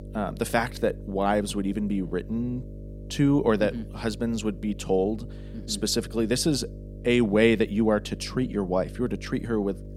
um, the fact that wives would even be written to or that mm-hmm. husbands would be told mm-hmm. specifically this is a way that you are to treat your wife you are to treat her with